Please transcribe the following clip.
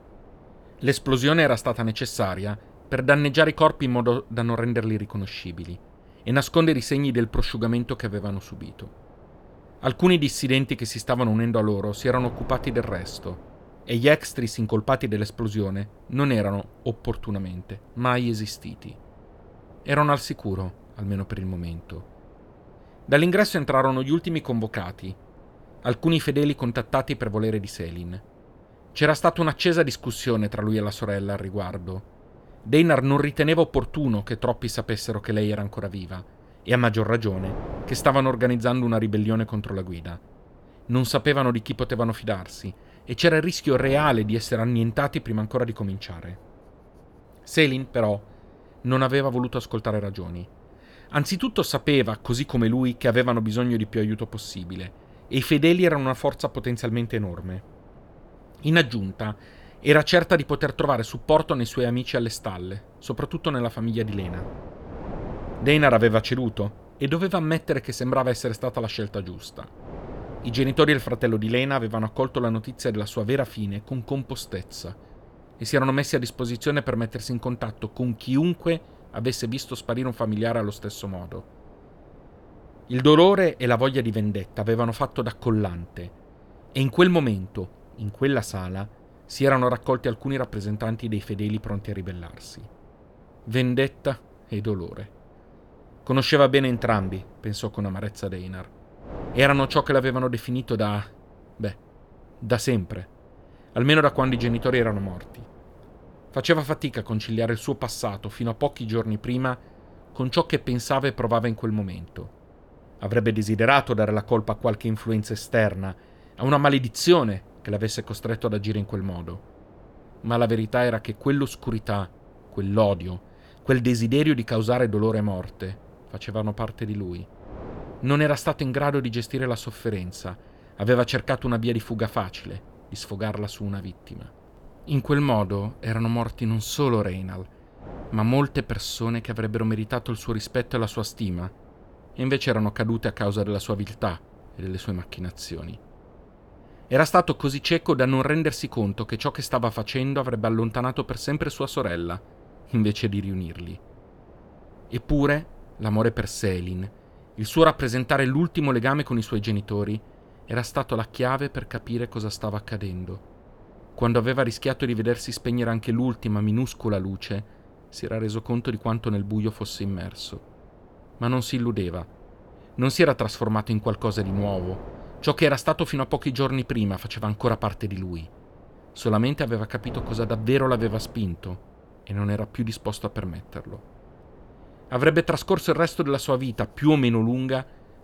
l'esplosione era stata necessaria per danneggiare i corpi in modo da non renderli riconoscibili e nascondere i segni del prosciugamento che avevano subito Alcuni dissidenti che si stavano unendo a loro si erano occupati del resto e gli extris incolpati dell'esplosione non erano opportunamente mai esistiti. Erano al sicuro, almeno per il momento. Dall'ingresso entrarono gli ultimi convocati, alcuni fedeli contattati per volere di Selin. C'era stata un'accesa discussione tra lui e la sorella al riguardo. Deinar non riteneva opportuno che troppi sapessero che lei era ancora viva e a maggior ragione che stavano organizzando una ribellione contro la guida non sapevano di chi potevano fidarsi e c'era il rischio reale di essere annientati prima ancora di cominciare selin però non aveva voluto ascoltare ragioni anzitutto sapeva così come lui che avevano bisogno di più aiuto possibile e i fedeli erano una forza potenzialmente enorme in aggiunta era certa di poter trovare supporto nei suoi amici alle stalle soprattutto nella famiglia di lena deinar aveva ceduto e doveva ammettere che sembrava essere stata la scelta giusta i genitori del fratello di lena avevano accolto la notizia della sua vera fine con compostezza e si erano messi a disposizione per mettersi in contatto con chiunque avesse visto sparire un familiare allo stesso modo il dolore e la voglia di vendetta avevano fatto da collante e in quel momento in quella sala si erano raccolti alcuni rappresentanti dei fedeli pronti a ribellarsi vendetta e dolore Conosceva bene entrambi, pensò con amarezza Deinar. Erano ciò che l'avevano definito da... beh, da sempre, almeno da quando i genitori erano morti. Faceva fatica a conciliare il suo passato, fino a pochi giorni prima, con ciò che pensava e provava in quel momento. Avrebbe desiderato dare la colpa a qualche influenza esterna, a una maledizione che l'avesse costretto ad agire in quel modo. Ma la verità era che quell'oscurità, quell'odio, quel desiderio di causare dolore e morte, Facevano parte di lui. Non era stato in grado di gestire la sofferenza, aveva cercato una via di fuga facile di sfogarla su una vittima. In quel modo erano morti non solo Reinal, ma molte persone che avrebbero meritato il suo rispetto e la sua stima, e invece erano cadute a causa della sua viltà e delle sue macchinazioni. Era stato così cieco da non rendersi conto che ciò che stava facendo avrebbe allontanato per sempre sua sorella invece di riunirli. Eppure l'amore per selin il suo rappresentare l'ultimo legame con i suoi genitori era stato la chiave per capire cosa stava accadendo quando aveva rischiato di vedersi spegnere anche l'ultima minuscola luce si era reso conto di quanto nel buio fosse immerso ma non si illudeva non si era trasformato in qualcosa di nuovo ciò che era stato fino a pochi giorni prima faceva ancora parte di lui solamente aveva capito cosa davvero l'aveva spinto e non era più disposto a permetterlo avrebbe trascorso il resto della sua vita, più o meno lunga,